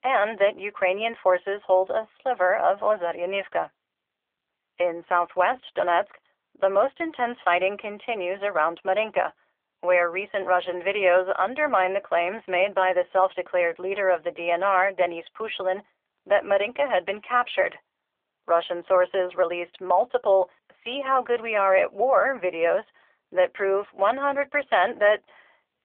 and that Ukrainian forces hold a sliver of Ozaryanivka. In southwest Donetsk, the most intense fighting continues around Marinka, where recent Russian videos undermine the claims made by the self-declared leader of the DNR, Denis Pushilin, that Marinka had been captured. Russian sources released multiple "see how good we are at war" videos that prove 100% that